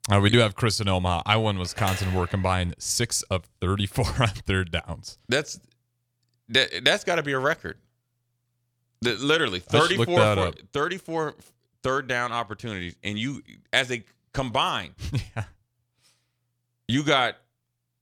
Uh, we do have chris and omaha iowa and wisconsin were combined six of 34 on third downs That's that, that's got to be a record the, literally 34, four, 34 third down opportunities and you as a combined yeah. you got